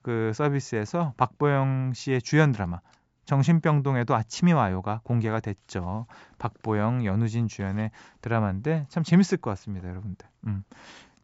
그 서비스에서 박보영 씨의 주연 드라마. 정신병동에도 아침이 와요가 공개가 됐죠. 박보영, 연우진 주연의 드라마인데 참 재밌을 것 같습니다, 여러분들. 음.